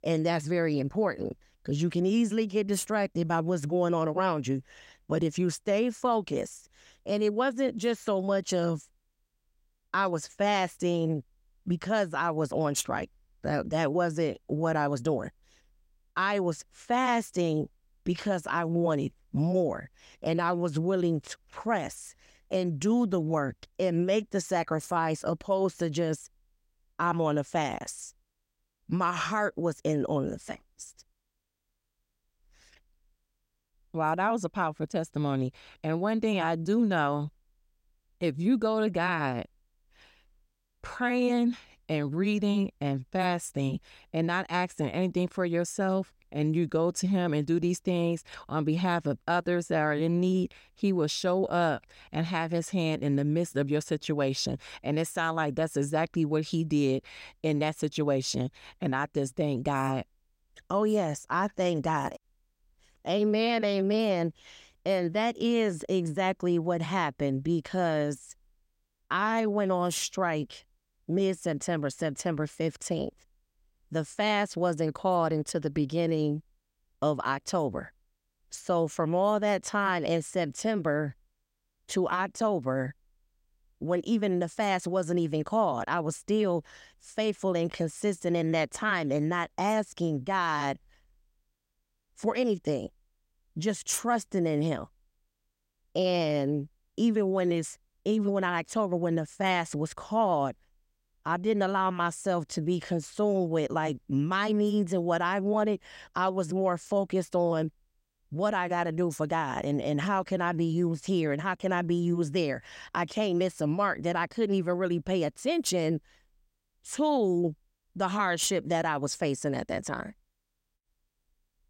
And that's very important because you can easily get distracted by what's going on around you. But if you stay focused, and it wasn't just so much of I was fasting because I was on strike. That, that wasn't what I was doing. I was fasting because I wanted more and I was willing to press and do the work and make the sacrifice opposed to just I'm on a fast. My heart was in on the fast. Wow, that was a powerful testimony. And one thing I do know: if you go to God, praying and reading and fasting, and not asking anything for yourself, and you go to Him and do these things on behalf of others that are in need, He will show up and have His hand in the midst of your situation. And it sound like that's exactly what He did in that situation. And I just thank God. Oh, yes, I thank God. Amen, amen. And that is exactly what happened because I went on strike mid September, September 15th. The fast wasn't called until the beginning of October. So, from all that time in September to October, when even the fast wasn't even called, I was still faithful and consistent in that time and not asking God for anything. Just trusting in him. And even when it's even when in October, when the fast was called, I didn't allow myself to be consumed with like my needs and what I wanted. I was more focused on what I gotta do for God and, and how can I be used here and how can I be used there. I can't miss a mark that I couldn't even really pay attention to the hardship that I was facing at that time. I